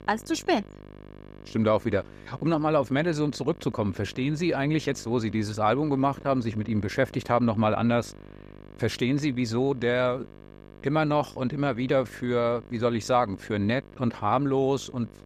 als zu spät. Stimmt auch wieder. Um nochmal auf Madison zurückzukommen, verstehen Sie eigentlich, jetzt, wo Sie dieses Album gemacht haben, sich mit ihm beschäftigt haben, nochmal anders, verstehen Sie, wieso der? immer noch und immer wieder für, wie soll ich sagen, für nett und harmlos und